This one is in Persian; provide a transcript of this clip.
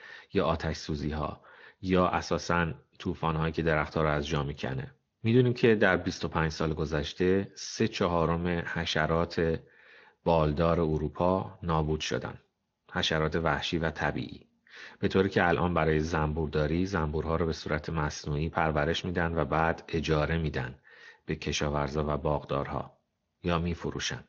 یا آتش سوزی ها یا اساسا طوفان هایی که درختها رو از جا میکنه میدونیم که در 25 سال گذشته سه چهارم حشرات بالدار اروپا نابود شدن حشرات وحشی و طبیعی به طوری که الان برای زنبورداری زنبورها رو به صورت مصنوعی پرورش میدن و بعد اجاره میدن به کشاورزا و باغدارها یا می‌فروشن.